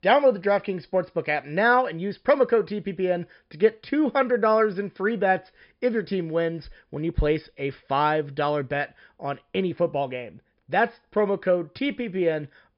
Download the DraftKings Sportsbook app now and use promo code TPPN to get $200 in free bets if your team wins when you place a $5 bet on any football game. That's promo code TPPN